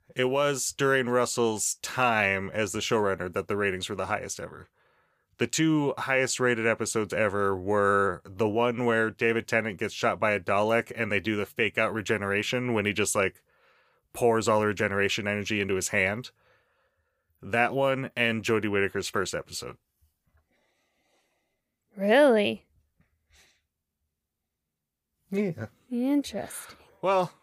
It was during Russell's time as the showrunner that the ratings were the highest ever. The two highest rated episodes ever were the one where David Tennant gets shot by a Dalek and they do the fake out regeneration when he just like pours all the regeneration energy into his hand. That one and Jody Whittaker's first episode. Really? Yeah. Interesting. Well,